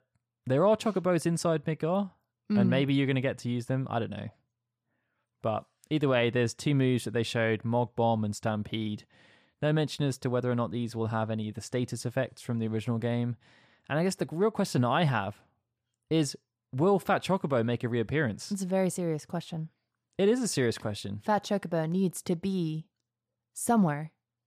there are chocobos inside midgar mm. and maybe you're gonna get to use them i don't know but either way there's two moves that they showed mog bomb and stampede no mention as to whether or not these will have any of the status effects from the original game and i guess the real question i have is will fat chocobo make a reappearance it's a very serious question it is a serious question fat chocobo needs to be somewhere